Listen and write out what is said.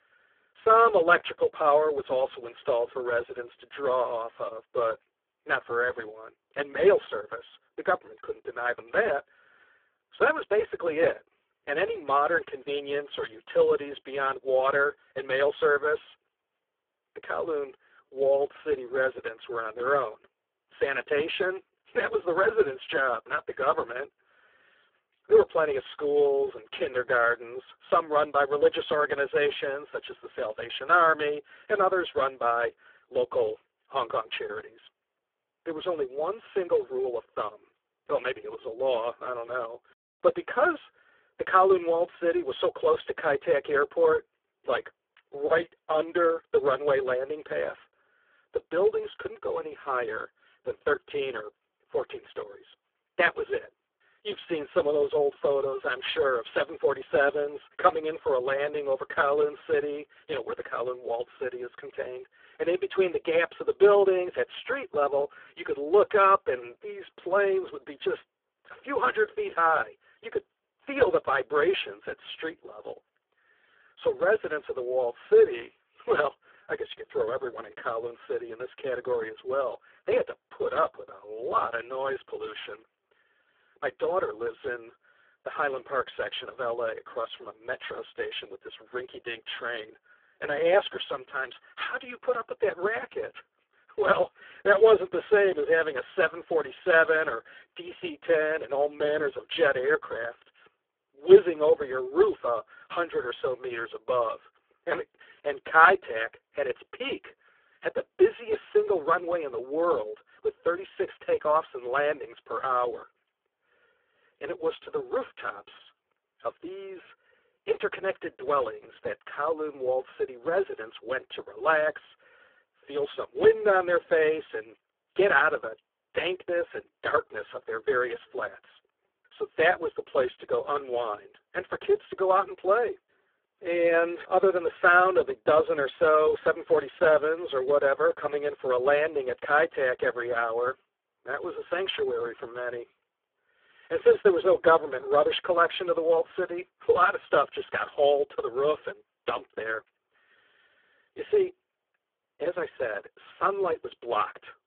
Some electrical power was also installed for residents to draw off of, but not for everyone. And mail service. The government couldn't deny them that. So that was basically it. And any modern convenience or utilities beyond water and mail service. The Kowloon Walled city residents were on their own. Sanitation? That was the residents' job, not the government. There were plenty of schools and kindergartens, some run by religious organizations such as the Salvation Army, and others run by local Hong Kong charities. There was only one single rule of thumb. Well, maybe it was a law, I don't know. But because the Kowloon Walled City was so close to Kai Tak Airport, like right under the runway landing path, the buildings couldn't go any higher than 13 or 14 stories. that was it. you've seen some of those old photos, i'm sure, of 747s coming in for a landing over kowloon city, you know where the kowloon walled city is contained. and in between the gaps of the buildings at street level, you could look up and these planes would be just a few hundred feet high. you could feel the vibrations at street level. so residents of the walled city, well, I guess you could throw everyone in Kowloon City in this category as well. They had to put up with a lot of noise pollution. My daughter lives in the Highland Park section of LA, across from a metro station with this rinky dink train. And I ask her sometimes, how do you put up with that racket? Well, that wasn't the same as having a 747 or DC 10 and all manners of jet aircraft whizzing over your roof a hundred or so meters above. And, and Kai Tech at its peak, had the busiest single runway in the world, with 36 takeoffs and landings per hour. And it was to the rooftops of these interconnected dwellings that Kowloon Walled City residents went to relax, feel some wind on their face, and get out of the dankness and darkness of their various flats. So that was the place to go unwind, and for kids to go out and play. And other than the sound of the dozen or so 747s or whatever coming in for a landing at Kytac every hour, that was a sanctuary for many. And since there was no government rubbish collection to the walled city, a lot of stuff just got hauled to the roof and dumped there. You see, as I said, sunlight was blocked